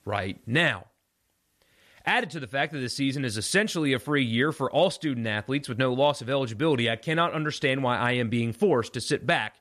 right now. Added to the fact that this season is essentially a free year for all student athletes with no loss of eligibility, I cannot understand why I am being forced to sit back